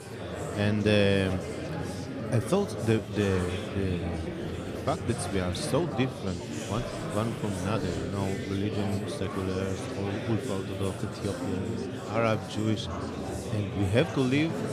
And um, I thought the, the, the, the fact that we are so different, one f- one from another, you know, religion, seculars, or ultra orthodox, Ethiopian, Arab, Jewish, and we have to live